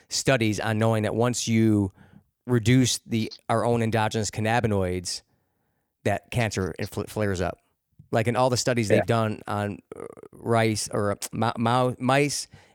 studies on knowing that once you reduce the our own endogenous cannabinoids that cancer infl- flares up like in all the studies yeah. they've done on rice or uh, mouse, mice